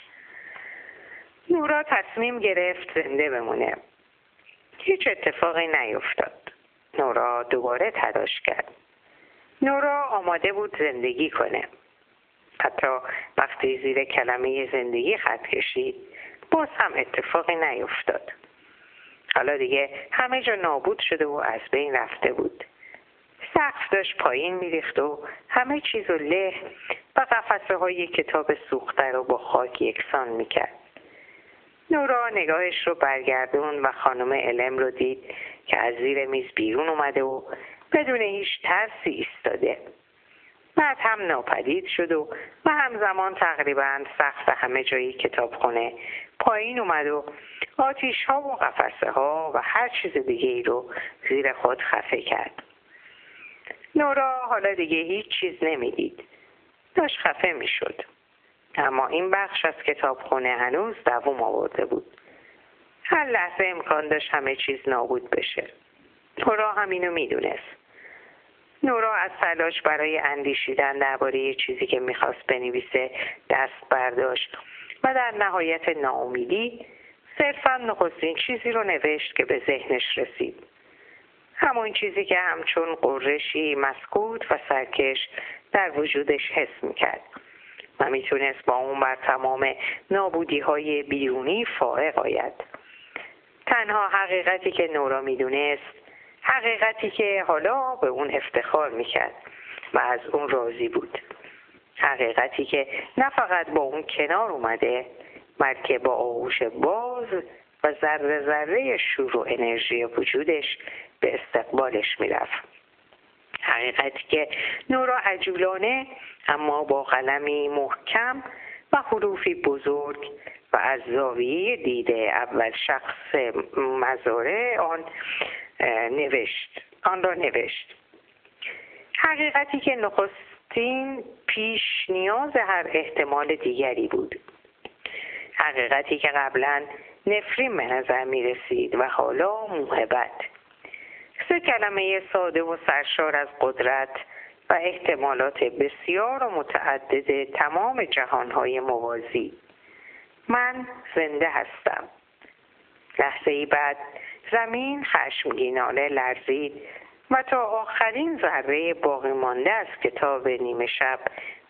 نورا تصمیم گرفت زنده بمونه. هیچ اتفاقی نیفتاد. نورا دوباره تلاش کرد. نورا آماده بود زندگی کنه. حتی وقتی زیر کلمه زندگی خط کشید باز هم اتفاقی نیفتاد. حالا دیگه همه جا نابود شده و از بین رفته بود. سقف داشت پایین میریخت و همه چیز و له و قفسه های کتاب سوخته رو با خاک یکسان می نورا نگاهش رو برگردون و خانم علم رو دید که از زیر میز بیرون اومده و بدون هیچ ترسی ایستاده. بعد هم ناپدید شد و, و همزمان تقریبا سقف همه جایی کتاب خونه پایین اومد و آتیش ها و قفسه ها و هر چیز دیگه ای رو زیر خود خفه کرد. نورا حالا دیگه هیچ چیز نمیدید. داشت خفه میشد. اما این بخش از کتابخونه هنوز دوم آورده بود. هر لحظه امکان داشت همه چیز نابود بشه. نورا همینو می دونست. نورا از تلاش برای اندیشیدن درباره چیزی که میخواست بنویسه دست برداشت و در نهایت ناامیدی صرفا نخستین چیزی رو نوشت که به ذهنش رسید. همون چیزی که همچون قرشی مسکوت و سرکش در وجودش حس میکرد و میتونست با اون بر تمام نابودی های بیرونی فائق آید. تنها حقیقتی که نورا میدونست حقیقتی که حالا به اون افتخار میکرد و از اون راضی بود. حقیقتی که نه فقط با اون کنار اومده بلکه با آغوش باز و ذره ذره شور و انرژی وجودش به استقبالش میرفت. حقیقتی که نورا عجولانه اما با قلمی محکم و حروفی بزرگ و از زاویه دیده اول شخص مزاره آن نوشت. آن را نوشت. حقیقتی که نخستین پیش نیاز هر احتمال دیگری بود. حقیقتی که قبلا نفرین به نظر می رسید و حالا موهبت. سه کلمه ساده و سرشار از قدرت و احتمالات بسیار و متعدد تمام جهانهای موازی. من زنده هستم. لحظه ای بعد زمین خشمگینانه لرزید و تا آخرین ذره باقی مانده از کتاب نیمه شب